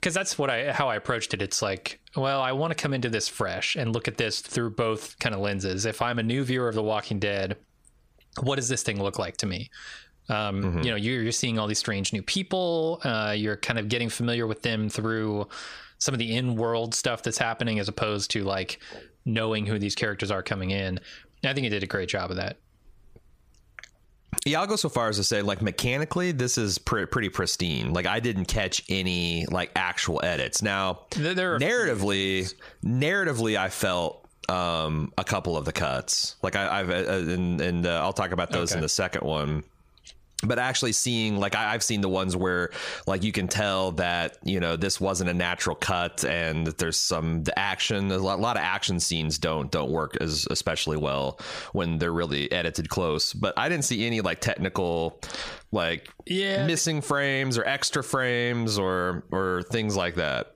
that's what I how I approached it. It's like, well, I want to come into this fresh and look at this through both kind of lenses. If I'm a new viewer of The Walking Dead, what does this thing look like to me? Um, mm-hmm. You know, you're seeing all these strange new people. Uh, you're kind of getting familiar with them through some of the in-world stuff that's happening, as opposed to like knowing who these characters are coming in. I think it did a great job of that. Yeah, I'll go so far as to say, like mechanically, this is pr- pretty pristine. Like I didn't catch any like actual edits. Now, there, there narratively, narratively, I felt um a couple of the cuts. Like I, I've, uh, and, and uh, I'll talk about those okay. in the second one but actually seeing like i've seen the ones where like you can tell that you know this wasn't a natural cut and that there's some the action a lot, a lot of action scenes don't don't work as especially well when they're really edited close but i didn't see any like technical like yeah missing the, frames or extra frames or or things like that